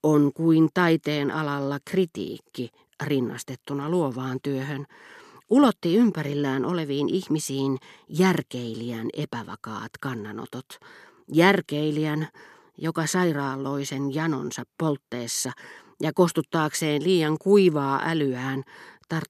on kuin taiteen alalla kritiikki rinnastettuna luovaan työhön, ulotti ympärillään oleviin ihmisiin järkeilijän epävakaat kannanotot. Järkeilijän, joka sairaaloisen janonsa poltteessa ja kostuttaakseen liian kuivaa älyään,